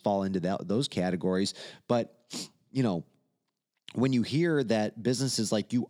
fall into that, those categories. But, you know, when you hear that businesses like you